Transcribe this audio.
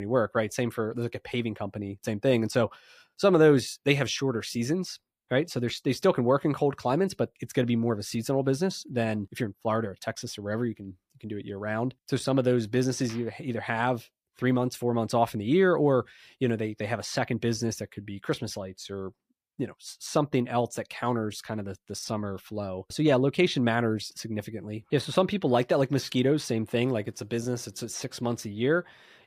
work, right? Same for there's like a paving company, same thing. And so some of those they have shorter seasons, right? So they still can work in cold climates, but it's going to be more of a seasonal business than if you're in Florida or Texas or wherever you can you can do it year round. So some of those businesses you either have three months, four months off in the year, or you know they they have a second business that could be Christmas lights or. You know, something else that counters kind of the, the summer flow. So, yeah, location matters significantly. Yeah. So, some people like that, like mosquitoes, same thing. Like, it's a business, it's a six months a year.